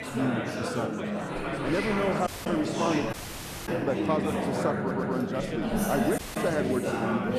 you to suffer. I never know how to respond to the people that cause us to suffer unjustly. I wish I had words for them,